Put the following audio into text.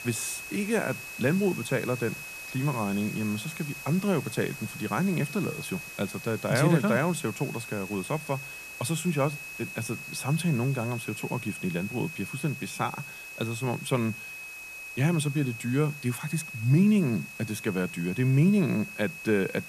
Hvis ikke, at landbruget betaler den klimaregning, jamen så skal vi andre jo betale den, fordi regningen efterlades jo. Altså, der, der, er det er jo, det, jo der er jo en CO2, der skal ryddes op for. Og så synes jeg også, det, altså samtalen nogle gange om CO2-afgiften i landbruget bliver fuldstændig altså, som, sådan, Ja, men så bliver det dyre. Det er jo faktisk meningen, at det skal være dyre. Det er meningen, at at